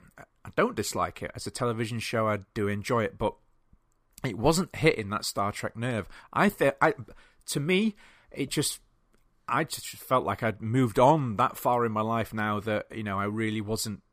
I don't dislike it as a television show I do enjoy it but it wasn't hitting that Star Trek nerve I th- I to me it just I just felt like I'd moved on that far in my life now that you know I really wasn't